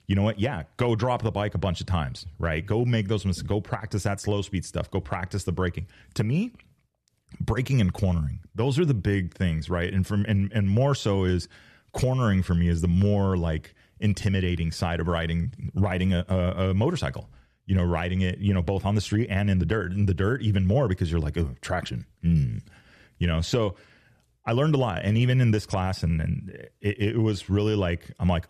you know what? Yeah, go drop the bike a bunch of times, right? Go make those mistakes. Go practice that slow speed stuff. Go practice the braking. To me, braking and cornering those are the big things, right? And from and and more so is cornering for me is the more like intimidating side of riding riding a a motorcycle. You know, riding it. You know, both on the street and in the dirt. In the dirt, even more because you're like, oh, traction. Mm." You know, so i learned a lot and even in this class and, and it, it was really like i'm like